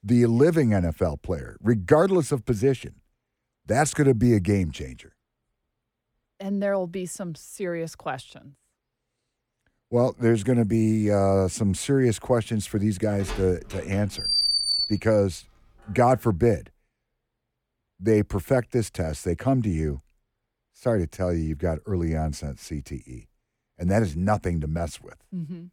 the living NFL player regardless of position that's going to be a game changer and there will be some serious questions well, there's going to be uh, some serious questions for these guys to, to answer because, God forbid, they perfect this test. They come to you. Sorry to tell you, you've got early onset CTE, and that is nothing to mess with. Mm-hmm.